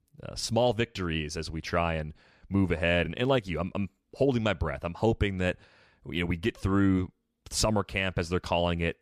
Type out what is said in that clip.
small victories as we try and move ahead. And, and like you, I'm I'm holding my breath. I'm hoping that we, you know we get through. Summer camp, as they're calling it,